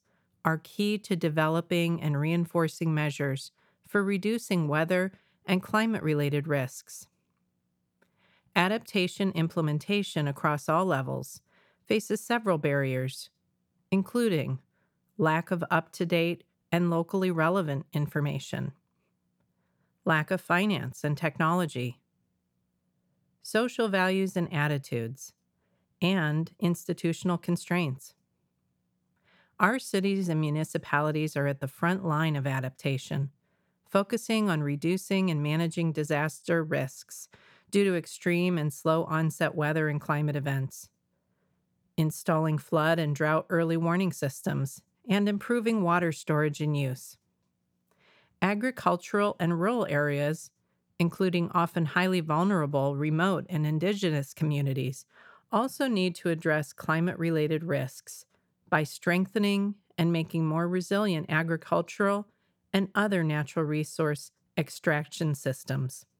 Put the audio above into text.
are key to developing and reinforcing measures for reducing weather and climate related risks. Adaptation implementation across all levels faces several barriers, including lack of up to date and locally relevant information, lack of finance and technology, social values and attitudes, and institutional constraints. Our cities and municipalities are at the front line of adaptation, focusing on reducing and managing disaster risks due to extreme and slow onset weather and climate events, installing flood and drought early warning systems, and improving water storage and use. Agricultural and rural areas, including often highly vulnerable remote and indigenous communities, also need to address climate related risks. By strengthening and making more resilient agricultural and other natural resource extraction systems.